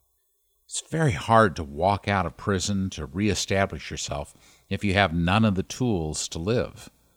"It's very hard to walk out of prison to reestablish yourself if you have none of the tools to live,"